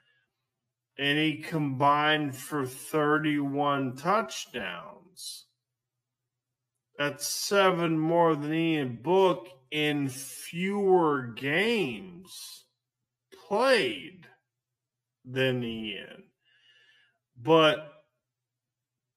and he combined for 31 touchdowns. That's seven more than Ian Book in fewer games played than Ian, but